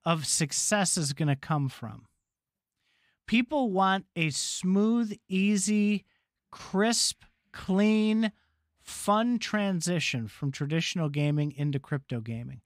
of success is going to come from. People want a smooth, easy, crisp, clean, fun transition from traditional gaming into crypto gaming